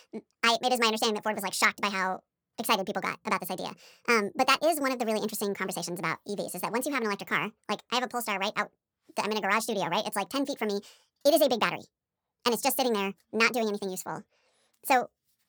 I it is my understanding that Ford was like shocked by how excited people got about this idea. Um, but that is one of the really interesting conversations about EVs, is that once you have an electric car, like I have a Polestar right out that I'm in a garage studio, right? It's like 10 feet from me. It is a big battery and it's just sitting there not doing anything useful. So